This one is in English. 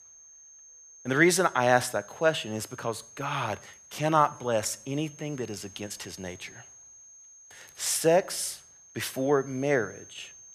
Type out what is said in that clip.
And the reason I ask that question is because God cannot bless anything that is against his nature. Sex before marriage